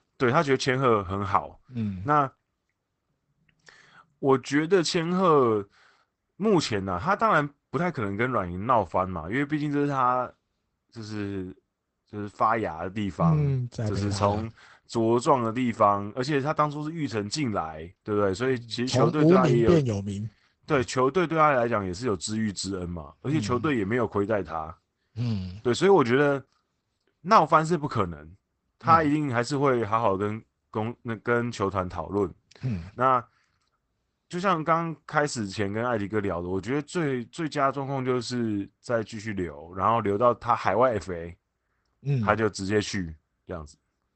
他对他觉得千鹤很好，嗯，那我觉得千鹤目前呢、啊，他当然不太可能跟阮莹闹翻嘛，因为毕竟这是他就是就是发芽的地方，嗯、就是从茁壮的地方，而且他当初是预成进来，对不对？所以其实球队对他也有,名,變有名，对球队对他来讲也是有知遇之恩嘛，而且球队也没有亏待他。嗯嗯，对，所以我觉得闹翻是不可能，他一定还是会好好跟公那、嗯、跟,跟球团讨论。嗯，那就像刚开始前跟艾迪哥聊的，我觉得最最佳状况就是再继续留，然后留到他海外 FA，嗯，他就直接去这样子